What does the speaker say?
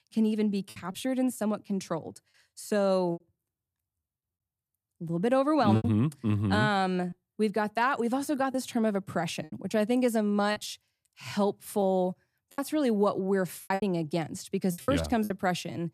can even be captured and somewhat controlled. So a little bit overwhelming. Mm-hmm, mm-hmm. Um, we've got that. We've also got this term of oppression, which I think is a much helpful, that's really what we're fighting against because first yeah. comes oppression